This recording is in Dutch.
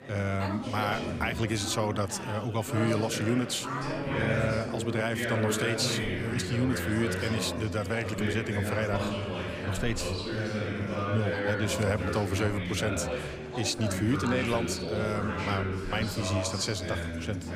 Um, maar eigenlijk is het zo dat uh, ook al verhuur je losse units, uh, als bedrijf dan nog steeds uh, is die unit verhuurd en is de daadwerkelijke bezetting op vrijdag. Nog steeds uh, nul. He, dus we hebben het over 7% is niet verhuurd in Nederland. Uh, maar mijn visie is dat